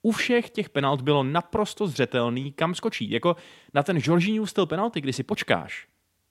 u všech těch penalt bylo naprosto zřetelný, kam skočí. Jako na ten Jorginho styl penalty, kdy si počkáš,